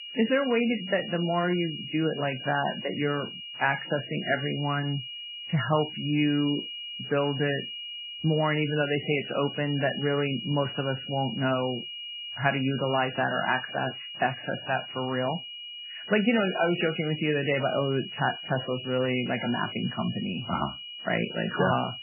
is there a way to that the more you do it like that that you're accessing everyone to help you build it more and even though they say it's open that really most of us won't know how to utilize that or access access that for real like you know i was joking with you the other day about oh T- tesla's really like a mapping company uh-huh. right like yeah.